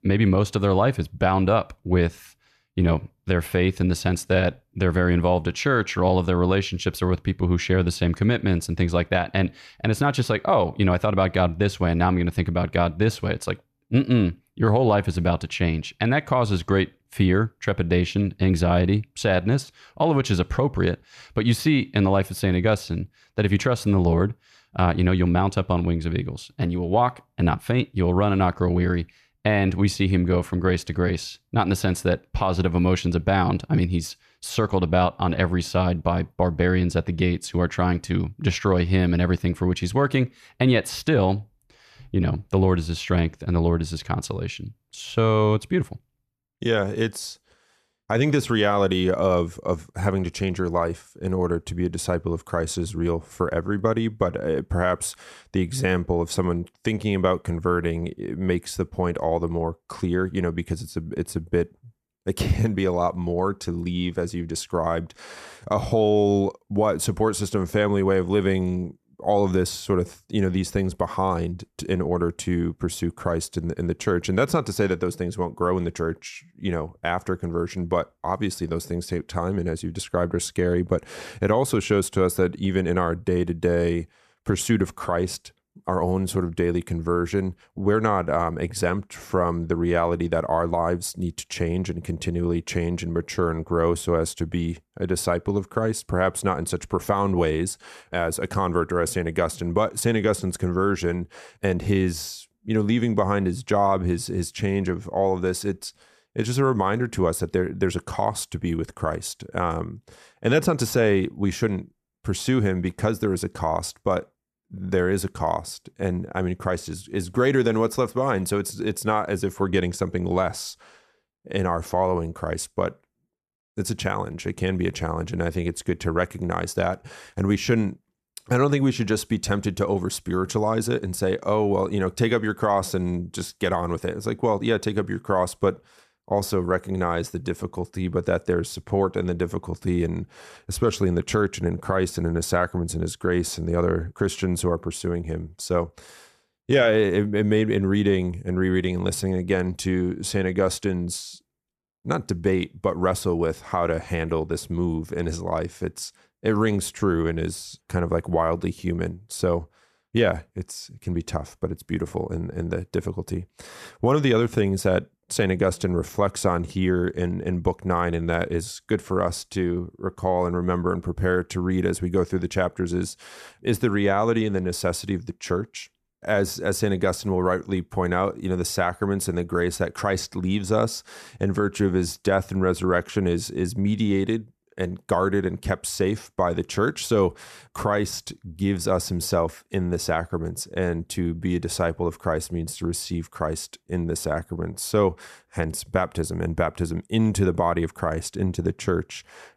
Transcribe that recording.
maybe most of their life is bound up with you know their faith in the sense that they're very involved at church or all of their relationships are with people who share the same commitments and things like that and and it's not just like oh you know i thought about god this way and now i'm going to think about god this way it's like mm-mm your whole life is about to change and that causes great fear trepidation anxiety sadness all of which is appropriate but you see in the life of st augustine that if you trust in the lord uh, you know, you'll mount up on wings of eagles and you will walk and not faint. You will run and not grow weary. And we see him go from grace to grace, not in the sense that positive emotions abound. I mean, he's circled about on every side by barbarians at the gates who are trying to destroy him and everything for which he's working. And yet, still, you know, the Lord is his strength and the Lord is his consolation. So it's beautiful. Yeah, it's. I think this reality of of having to change your life in order to be a disciple of Christ is real for everybody. But uh, perhaps the example of someone thinking about converting it makes the point all the more clear. You know, because it's a it's a bit it can be a lot more to leave, as you've described, a whole what support system, family, way of living. All of this sort of, you know, these things behind in order to pursue Christ in the, in the church. And that's not to say that those things won't grow in the church, you know, after conversion, but obviously those things take time and, as you described, are scary. But it also shows to us that even in our day to day pursuit of Christ, our own sort of daily conversion—we're not um, exempt from the reality that our lives need to change and continually change and mature and grow, so as to be a disciple of Christ. Perhaps not in such profound ways as a convert or as Saint Augustine, but Saint Augustine's conversion and his—you know—leaving behind his job, his his change of all of this—it's—it's it's just a reminder to us that there, there's a cost to be with Christ, um, and that's not to say we shouldn't pursue him because there is a cost, but there is a cost. And I mean Christ is is greater than what's left behind. So it's it's not as if we're getting something less in our following Christ, but it's a challenge. It can be a challenge. And I think it's good to recognize that. And we shouldn't I don't think we should just be tempted to over spiritualize it and say, oh well, you know, take up your cross and just get on with it. It's like, well, yeah, take up your cross, but also, recognize the difficulty, but that there's support in the difficulty, and especially in the church and in Christ and in the sacraments and his grace and the other Christians who are pursuing him. So, yeah, it, it made in reading and rereading and listening again to St. Augustine's not debate, but wrestle with how to handle this move in his life. It's it rings true and is kind of like wildly human. So, yeah, it's it can be tough, but it's beautiful in in the difficulty. One of the other things that saint augustine reflects on here in, in book nine and that is good for us to recall and remember and prepare to read as we go through the chapters is is the reality and the necessity of the church as as saint augustine will rightly point out you know the sacraments and the grace that christ leaves us in virtue of his death and resurrection is is mediated and guarded and kept safe by the church. So Christ gives us Himself in the sacraments. And to be a disciple of Christ means to receive Christ in the sacraments. So hence baptism and baptism into the body of Christ, into the church.